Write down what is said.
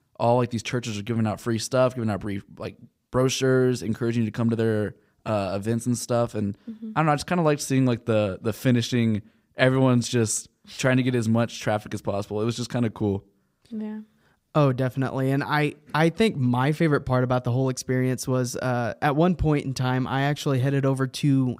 all like these churches are giving out free stuff, giving out brief like brochures, encouraging you to come to their uh, events and stuff. And mm-hmm. I don't know, I just kinda liked seeing like the the finishing, everyone's just trying to get as much traffic as possible. It was just kind of cool. Yeah. Oh, definitely, and I—I I think my favorite part about the whole experience was uh, at one point in time, I actually headed over to